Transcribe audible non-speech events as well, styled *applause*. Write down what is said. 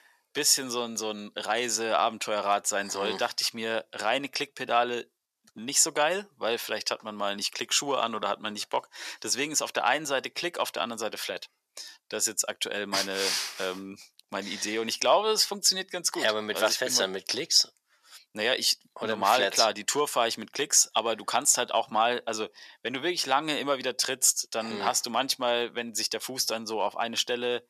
bisschen so ein, so ein Reise-Abenteuerrad sein soll, hm. dachte ich mir, reine Klickpedale nicht so geil, weil vielleicht hat man mal nicht Klickschuhe an oder hat man nicht Bock. Deswegen ist auf der einen Seite Klick, auf der anderen Seite Flat. Das ist jetzt aktuell meine, *laughs* ähm, meine Idee und ich glaube, es funktioniert ganz gut. Ja, aber mit was fährst du Mit Klicks? Naja, ich, normal, klar, die Tour fahre ich mit Klicks, aber du kannst halt auch mal, also, wenn du wirklich lange immer wieder trittst, dann mhm. hast du manchmal, wenn sich der Fuß dann so auf eine Stelle,